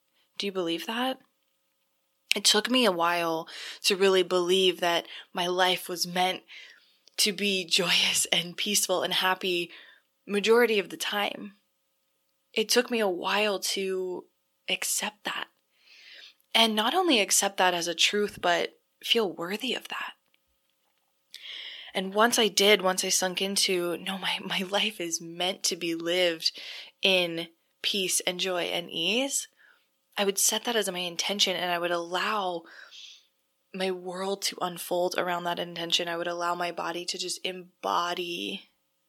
Do you believe that? It took me a while to really believe that my life was meant to be joyous and peaceful and happy majority of the time. It took me a while to accept that. And not only accept that as a truth but feel worthy of that. And once I did, once I sunk into no my my life is meant to be lived in peace and joy and ease, I would set that as my intention and I would allow my world to unfold around that intention. I would allow my body to just embody